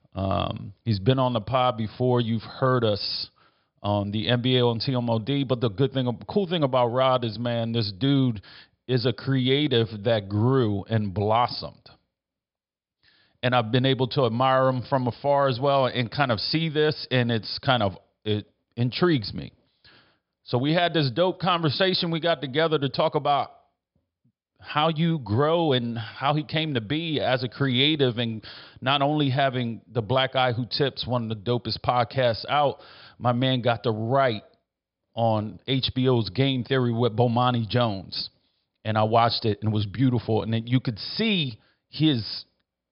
Um, he's been on the pod before you've heard us on the NBA on TMOD. But the good thing cool thing about Rod is, man, this dude. Is a creative that grew and blossomed. And I've been able to admire him from afar as well and kind of see this. And it's kind of it intrigues me. So we had this dope conversation. We got together to talk about how you grow and how he came to be as a creative. And not only having the black eye who tips one of the dopest podcasts out, my man got the right on HBO's game theory with Bomani Jones. And I watched it and it was beautiful. And then you could see his